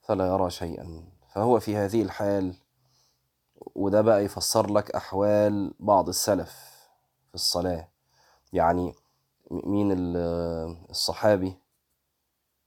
فلا يرى شيئا فهو في هذه الحال وده بقى يفسر لك أحوال بعض السلف في الصلاة يعني مين الصحابي